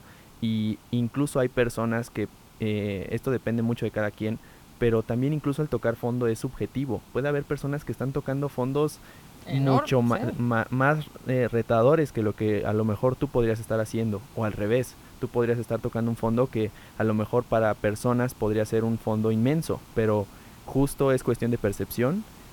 Y incluso hay personas que, eh, esto depende mucho de cada quien, pero también incluso al tocar fondo es subjetivo. Puede haber personas que están tocando fondos eh, mucho sí. ma, ma, más eh, retadores que lo que a lo mejor tú podrías estar haciendo, o al revés, tú podrías estar tocando un fondo que a lo mejor para personas podría ser un fondo inmenso, pero justo es cuestión de percepción